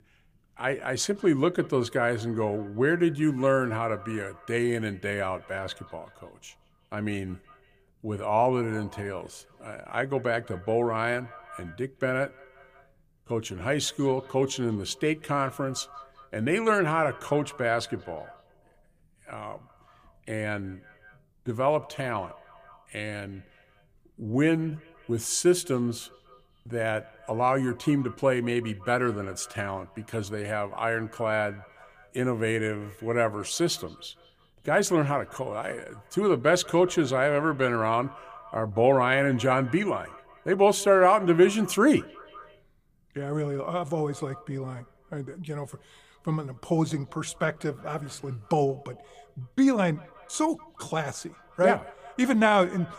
I, I simply look at those guys and go, where did you learn how to be a day-in and day-out basketball coach? I mean— with all that it entails. I go back to Bo Ryan and Dick Bennett, coaching in high school, coaching in the state conference, and they learn how to coach basketball uh, and develop talent and win with systems that allow your team to play maybe better than its talent because they have ironclad, innovative, whatever systems. Guys, learn how to coach. Uh, two of the best coaches I've ever been around are Bo Ryan and John Beeline. They both started out in Division Three. Yeah, I really, I've always liked Beeline. You know, for, from an opposing perspective, obviously Bo, but Beeline, so classy, right? Yeah. Even now, in